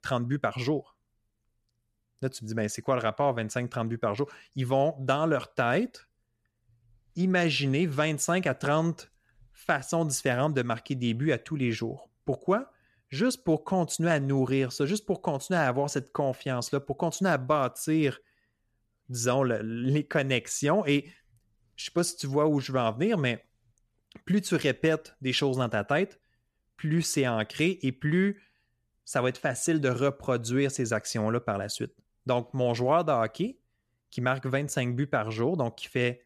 buts par jour. Là, tu me dis, mais c'est quoi le rapport, 25-30 buts par jour? Ils vont, dans leur tête, imaginer 25 à 30 façons différentes de marquer des buts à tous les jours. Pourquoi? Juste pour continuer à nourrir ça, juste pour continuer à avoir cette confiance-là, pour continuer à bâtir disons le, les connexions. Et je ne sais pas si tu vois où je veux en venir, mais plus tu répètes des choses dans ta tête, plus c'est ancré et plus ça va être facile de reproduire ces actions-là par la suite. Donc mon joueur de hockey, qui marque 25 buts par jour, donc qui fait